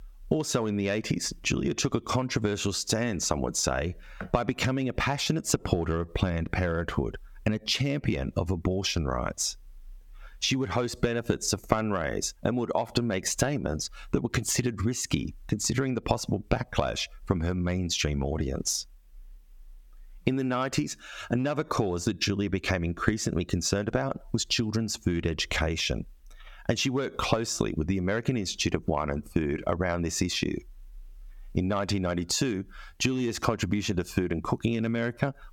Also in the 80s, Julia took a controversial stand, some would say, by becoming a passionate supporter of Planned Parenthood and a champion of abortion rights. She would host benefits to fundraise and would often make statements that were considered risky, considering the possible backlash from her mainstream audience. In the 90s, another cause that Julia became increasingly concerned about was children's food education, and she worked closely with the American Institute of Wine and Food around this issue. In 1992, Julia's contribution to food and cooking in America